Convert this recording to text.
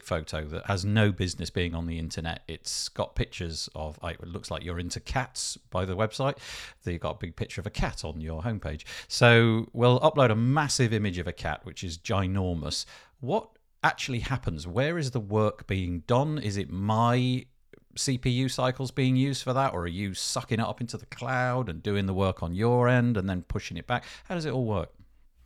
photo that has no business being on the internet it's got pictures of it looks like you're into cats by the website they've so got a big picture of a cat on your homepage so we'll upload a massive image of a cat which is ginormous what actually happens where is the work being done is it my cpu cycles being used for that or are you sucking it up into the cloud and doing the work on your end and then pushing it back how does it all work